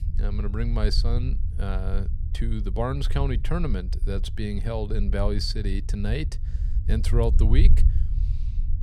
I'm going to bring my son. Uh, to the Barnes County tournament that's being held in Valley City tonight and throughout the week.